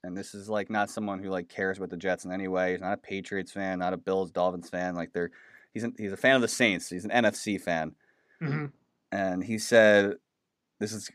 And this is like not someone who like cares about the Jets in any way. He's not a Patriots fan, not a Bills, Dolphins fan. Like, they's he's he's a fan of the Saints. He's an NFC fan. Mm-hmm. And he said, "This is